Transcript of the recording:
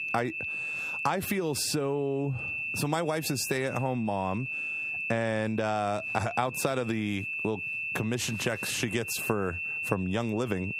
i i feel so so my wife's a stay-at-home mom and uh outside of the little commission checks she gets for from young living